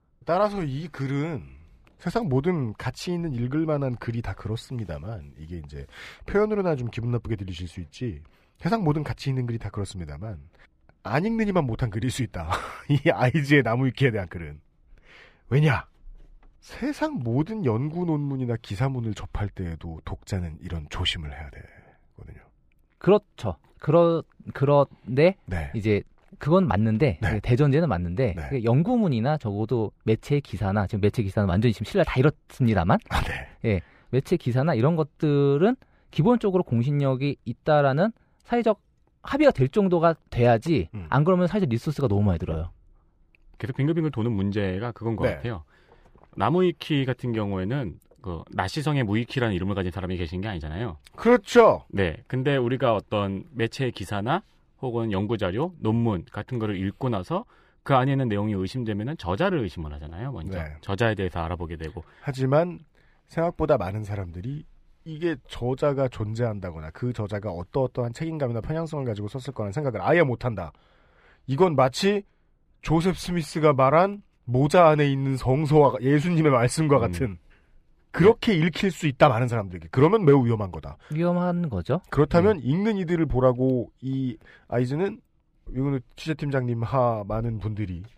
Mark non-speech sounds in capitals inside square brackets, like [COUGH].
따라서 이 글은 세상 모든 가치 있는 읽을 만한 글이 다 그렇습니다만 이게 이제 표현으로나 좀 기분 나쁘게 들리실 수 있지 세상 모든 가치 있는 글이 다 그렇습니다만 안 읽느니만 못한 글일 수 있다 [LAUGHS] 이 아이즈의 나무위키에 대한 글은 왜냐 세상 모든 연구 논문이나 기사문을 접할 때에도 독자는 이런 조심을 해야 되거든요 그렇죠 그렇 그런데 네. 이제 그건 맞는데, 네. 대전제는 맞는데, 네. 연구문이나 적어도 매체 기사나, 지금 매체 기사는 완전히 지금 신라 다 이렇습니다만. 아, 네. 예, 매체 기사나 이런 것들은 기본적으로 공신력이 있다라는 사회적 합의가 될 정도가 돼야지, 음. 안 그러면 사회적 리소스가 너무 많이 들어요. 계속 빙글빙글 도는 문제가 그건 것 네. 같아요. 나무이키 같은 경우에는, 그, 나시성의 무이키라는 이름을 가진 사람이 계신 게 아니잖아요. 그렇죠. 네. 근데 우리가 어떤 매체 기사나, 혹은 연구자료, 논문 같은 거를 읽고 나서 그 안에 있는 내용이 의심되면 은 저자를 의심을 하잖아요, 먼저. 네. 저자에 대해서 알아보게 되고. 하지만 생각보다 많은 사람들이 이게 저자가 존재한다거나 그 저자가 어떠 어떠한 책임감이나 편향성을 가지고 썼을 거라는 생각을 아예 못한다. 이건 마치 조셉 스미스가 말한 모자 안에 있는 성소와 예수님의 말씀과 음. 같은. 그렇게 읽힐 수 있다 많은 사람들에게 그러면 매우 위험한 거다. 위험한 거죠? 그렇다면 네. 읽는 이들을 보라고 이 아이즈는 이거는 취재팀장님 하 많은 분들이